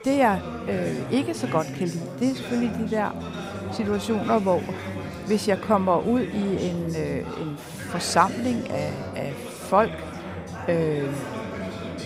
det jeg øh, ikke så godt kan lide. Det er selvfølgelig de der situationer hvor hvis jeg kommer ud i en øh, en forsamling af af folk, øh,